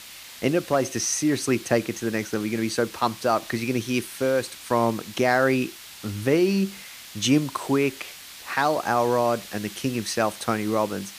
In a place to seriously take it to the next level. You're going to be so pumped up because you're going to hear first from Gary V, Jim Quick, Hal Alrod, and the king himself, Tony Robbins.